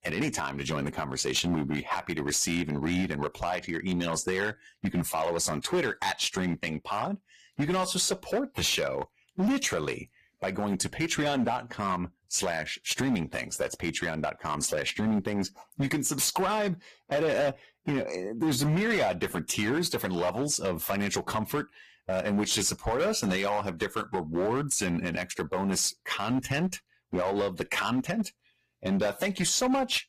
at any time to join the conversation. We'd we'll be happy to receive and read and reply to your emails there. You can follow us on Twitter at streamthingpod. You can also support the show literally. By going to patreon.com slash streaming things. That's patreon.com slash streaming things. You can subscribe at a, a, you know, there's a myriad of different tiers, different levels of financial comfort uh, in which to support us. And they all have different rewards and, and extra bonus content. We all love the content. And uh, thank you so much